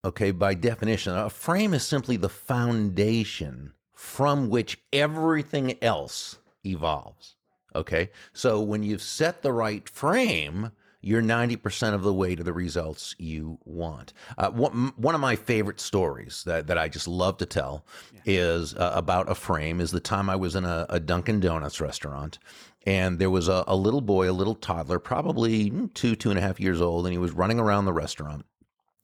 Okay, by definition, a frame is simply the foundation from which everything else evolves. Okay? So when you've set the right frame, you're 90% of the way to the results you want. Uh, what, one of my favorite stories that, that I just love to tell yeah. is uh, about a frame is the time I was in a, a Dunkin Donuts restaurant, and there was a, a little boy, a little toddler, probably two, two and a half years old, and he was running around the restaurant.